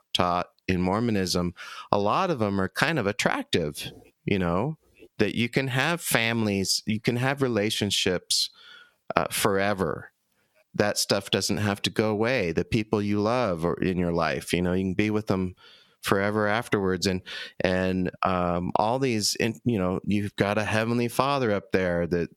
taught in mormonism a lot of them are kind of attractive, you know. That you can have families, you can have relationships, uh, forever. That stuff doesn't have to go away. The people you love or, in your life, you know, you can be with them forever afterwards. And and um, all these, and, you know, you've got a heavenly father up there that